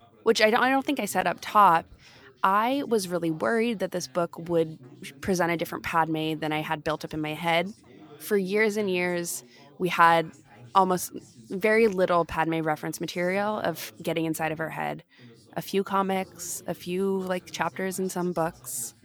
which i don't think i said up top i was really worried that this book would present a different padme than i had built up in my head for years and years we had almost very little padme reference material of getting inside of her head a few comics a few like chapters in some books